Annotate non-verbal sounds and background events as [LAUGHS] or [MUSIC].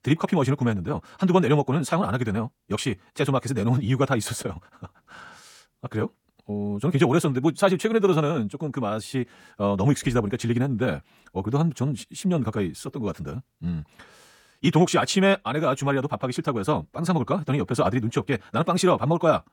드립 커피 머신을 구매했는데요. 한두번 내려 먹고는 사용을 안 하게 되네요. 역시 채소마켓에 내놓은 이유가 다 있었어요. [LAUGHS] 아 그래요? 어 저는 굉장히 오래 썼는데 뭐 사실 최근에 들어서는 조금 그 맛이 어, 너무 익숙해지다 보니까 질리긴 했는데 어 그래도 한전 10년 가까이 썼던 것 같은데 음이 동욱씨 아침에 아내가 주말이라도 밥하기 싫다고 해서 빵사 먹을까 했더니 옆에서 아들이 눈치 없게 나는 빵 싫어 밥 먹을 거야